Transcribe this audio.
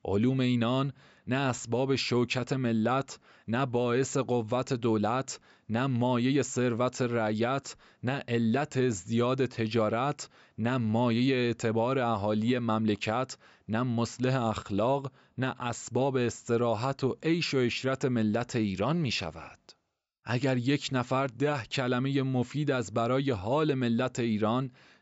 علوم اینان نه اسباب شوکت ملت نه باعث قوت دولت نه مایه ثروت رعیت نه علت زیاد تجارت نه مایه اعتبار اهالی مملکت نه مصلح اخلاق نه اسباب استراحت و عیش و عشرت ملت ایران می شود اگر یک نفر ده کلمه مفید از برای حال ملت ایران